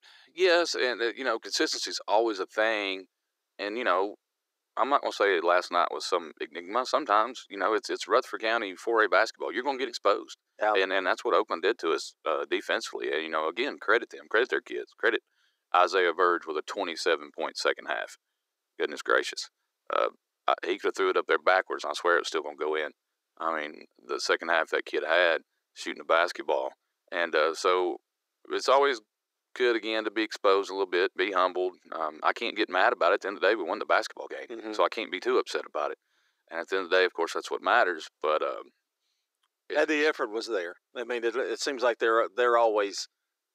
Yes. And, uh, you know, consistency is always a thing. And, you know, I'm not going to say last night was some enigma. Sometimes, you know, it's it's Rutherford County 4A basketball. You're going to get exposed. Yeah. And, and that's what Oakland did to us uh, defensively. And, you know, again, credit them, credit their kids, credit Isaiah Verge with a 27 point second half. Goodness gracious. Uh, he could have threw it up there backwards. I swear it was still going to go in. I mean, the second half that kid had shooting a basketball, and uh, so it's always good again to be exposed a little bit, be humbled. Um, I can't get mad about it. At The end of the day, we won the basketball game, mm-hmm. so I can't be too upset about it. And at the end of the day, of course, that's what matters. But uh, it, and the effort was there. I mean, it, it seems like they're they always